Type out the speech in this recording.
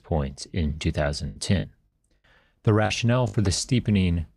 points in 2010 the rationale for the steepening